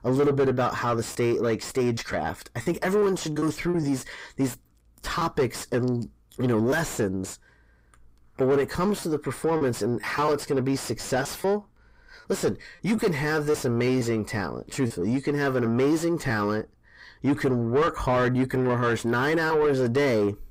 a little bit about how the state like stagecraft i think everyone should go through these these topics and you know lessons but when it comes to the performance and how it's going to be successful Listen, you can have this amazing talent, truthfully. You can have an amazing talent. You can work hard. You can rehearse nine hours a day.